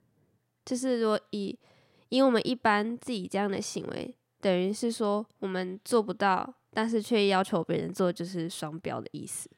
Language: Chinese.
，就是说以，因为我们一般自己这样的行为，等于是说我们做不到。但是却要求别人做，就是双标的意思